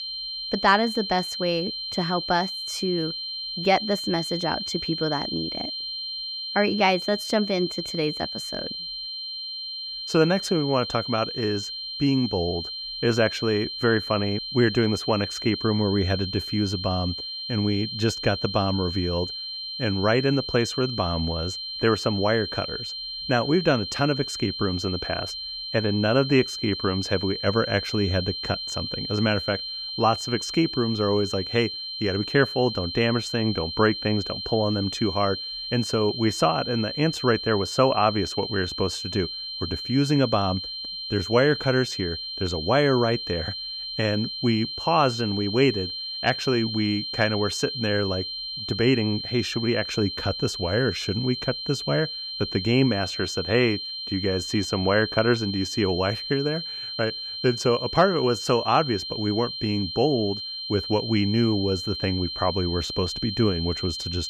But that is the best way to help us to get this message out to people that need it. All right, you guys, let's jump into today's episode. So the next thing we want to talk about is being bold it is actually very funny. We were doing this one escape room where we had to defuse a bomb and we just got the bomb revealed. And right in the place where the bomb was, there were some wire cutters. Now we've done a ton of escape rooms in the past, and in none of the escape rooms have we ever actually had to cut something. As a matter of fact, Lots of escape rooms are always like, hey, you got to be careful. Don't damage things. Don't break things. Don't pull on them too hard. And so we saw it. And the answer right there was so obvious what we were supposed to do. We're defusing a bomb. There's wire cutters here. There's a wire right there. And we paused and we waited. Actually, we kind of were sitting there like, debating hey should we actually cut this wire or shouldn't we cut this wire that the game master said hey do you guys see some wire cutters and do you see a wire here there right and so a part of it was so obvious but we weren't being bold with what we knew was the thing we probably were supposed to be doing which was to